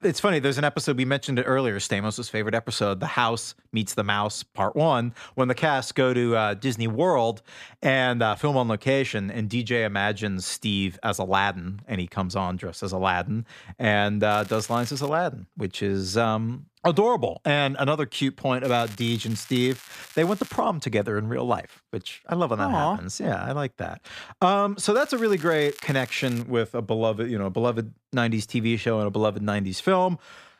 it's funny there's an episode we mentioned it earlier stamos's favorite episode the house meets the mouse part one when the cast go to uh, disney world and uh, film on location and dj imagines steve as aladdin and he comes on dressed as aladdin and uh, does lines as aladdin which is um, Adorable, and another cute point about Deej and Steve—they went to prom together in real life, which I love when that Aww. happens. Yeah, I like that. Um, so that's a really great connection with a beloved, you know, a beloved '90s TV show and a beloved '90s film.